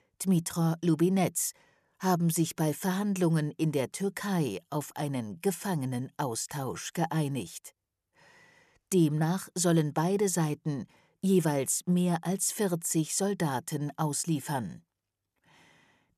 Dmitro Lubinets haben sich bei Verhandlungen in der Türkei auf einen Gefangenenaustausch geeinigt. Demnach sollen beide Seiten jeweils mehr als 40 Soldaten ausliefern.